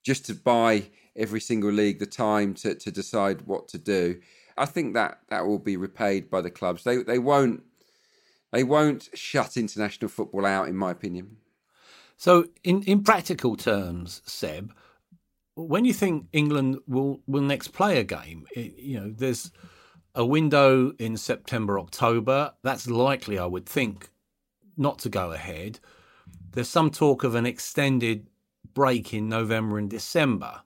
just to buy... Every single league, the time to, to decide what to do. I think that that will be repaid by the clubs. They, they, won't, they won't shut international football out, in my opinion. So, in, in practical terms, Seb, when you think England will, will next play a game? It, you know, there's a window in September, October. That's likely, I would think, not to go ahead. There's some talk of an extended break in November and December.